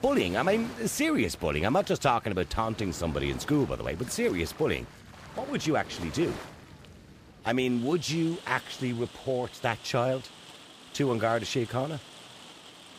bullying i mean serious bullying i'm not just talking about taunting somebody in school by the way but serious bullying what would you actually do i mean would you actually report that child to an Garda Síochána